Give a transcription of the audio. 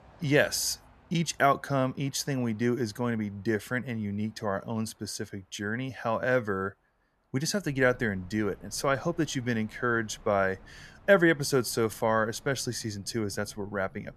yes, each outcome, each thing we do is going to be different and unique to our own specific journey. However, we just have to get out there and do it. And so I hope that you've been encouraged by. Every episode so far, especially season two, is that's what we're wrapping up